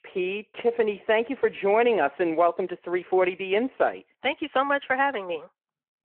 Tiffany, thank you for joining us and welcome to 340B Insight. Thank you so much for having me